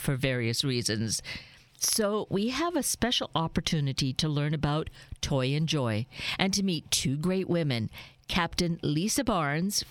for various reasons. So we have a special opportunity to learn about Toy and Joy and to meet two great women, Captain Lisa Barnes